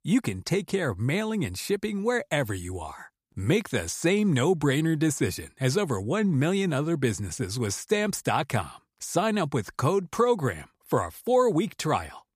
you can take care of mailing and shipping wherever you are. Make the same no brainer decision as over 1 million other businesses with Stamps.com. Sign up with Code Program for a four week trial,